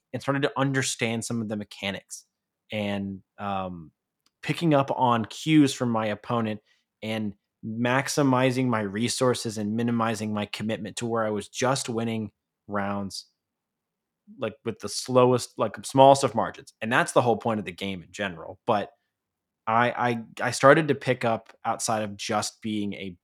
and started to understand some of the mechanics and um, picking up on cues from my opponent and. Maximizing my resources and minimizing my commitment to where I was just winning rounds, like with the slowest, like smallest of margins, and that's the whole point of the game in general. But I, I, I, started to pick up outside of just being a